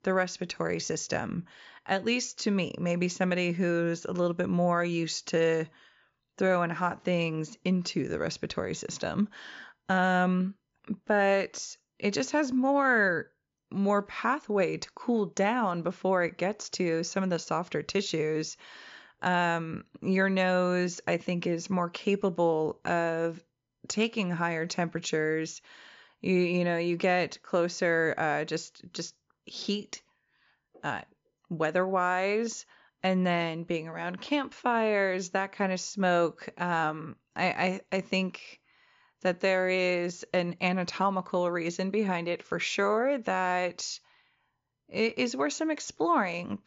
the respiratory system at least to me maybe somebody who's a little bit more used to throwing hot things into the respiratory system um, but it just has more, more pathway to cool down before it gets to some of the softer tissues Um, your nose, I think, is more capable of taking higher temperatures. You, you know, you get closer, uh, just, just heat, uh, weather wise. And then being around campfires, that kind of smoke. Um, I, I, I think that there is an anatomical reason behind it for sure that, it is worth some exploring